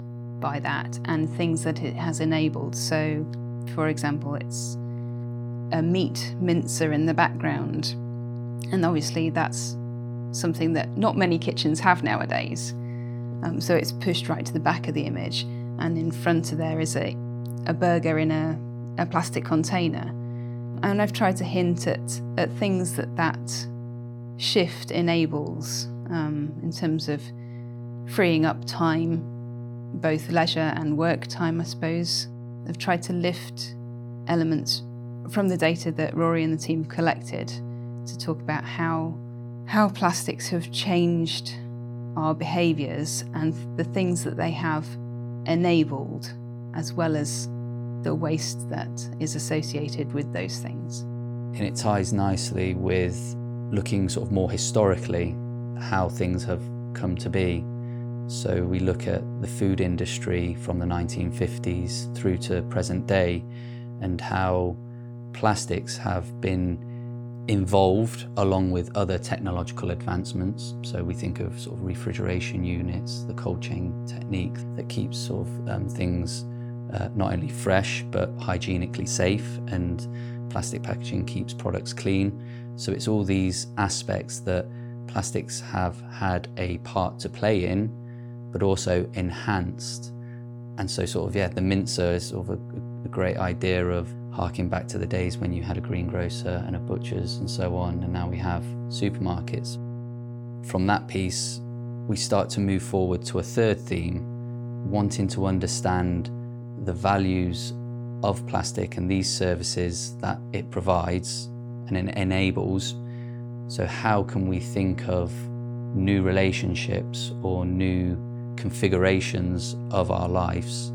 by that, and things that it has enabled. So, for example, it's a meat mincer in the background. And obviously, that's something that not many kitchens have nowadays. Um, so, it's pushed right to the back of the image. And in front of there is a, a burger in a, a plastic container. And I've tried to hint at, at things that that shift enables um, in terms of freeing up time, both leisure and work time, I suppose. I've tried to lift elements from the data that Rory and the team have collected to talk about how, how plastics have changed our behaviours and the things that they have enabled as well as. The waste that is associated with those things. And it ties nicely with looking sort of more historically how things have come to be. So we look at the food industry from the 1950s through to present day and how plastics have been involved along with other technological advancements. So we think of sort of refrigeration units, the cold chain technique that keeps sort of um, things. Uh, not only fresh, but hygienically safe, and plastic packaging keeps products clean. So it's all these aspects that plastics have had a part to play in, but also enhanced. And so, sort of, yeah, the mincer is sort of a, a great idea of harking back to the days when you had a greengrocer and a butcher's and so on, and now we have supermarkets. From that piece, we start to move forward to a third theme, wanting to understand. The values of plastic and these services that it provides and it enables. So, how can we think of new relationships or new configurations of our lives